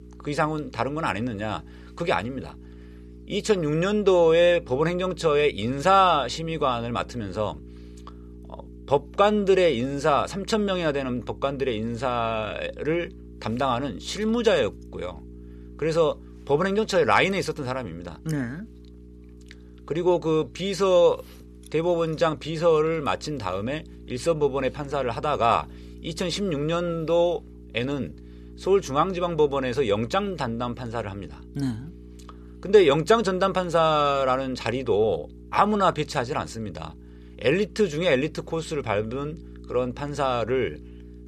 그 이상은 다른 건안 했느냐 그게 아닙니다 (2006년도에) 법원행정처의 인사심의관을 맡으면서 법관들의 인사 (3000명이나) 되는 법관들의 인사를 담당하는 실무자였고요 그래서 법원행정처의 라인에 있었던 사람입니다 네. 그리고 그 비서 대법원장 비서를 마친 다음에 일선 법원에 판사를 하다가 (2016년도에는) 서울중앙지방법원에서 영장 담당 판사를 합니다 네. 근데 영장 전담 판사라는 자리도 아무나 배치하지는 않습니다 엘리트 중에 엘리트 코스를 밟은 그런 판사를